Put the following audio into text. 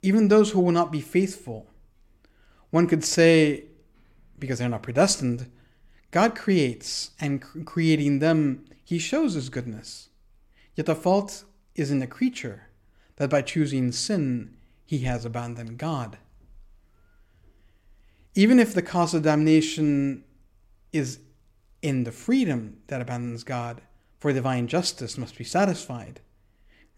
even those who will not be faithful one could say because they are not predestined god creates and creating them he shows his goodness yet the fault is in the creature that by choosing sin he has abandoned god even if the cause of damnation is in the freedom that abandons god for divine justice must be satisfied